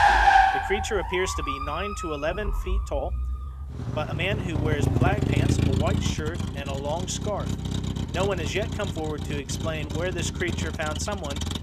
The creature appears to be 9 to 11 feet tall, but a man who wears black pants, a white shirt, and a long scarf. No one has yet come forward to explain where this creature found someone